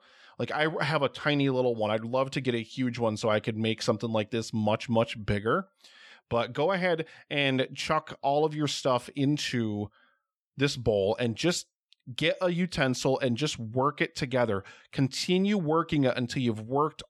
like I have a tiny little one. I'd love to get a huge one so I could make something like this much much bigger. But go ahead and chuck all of your stuff into this bowl and just get a utensil and just work it together. Continue working it until you've worked